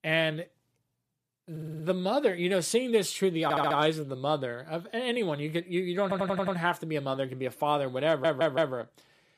and the Mother, you know, seeing this through the eyes of the mother of anyone you get you, you don't have to be a mother, it can be a father, whatever